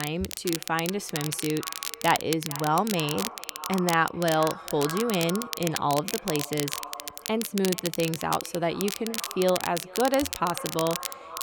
to find a swimsuit. That is well made and that will hold you in in all of the places and smooth the things out so that you can feel as good as possible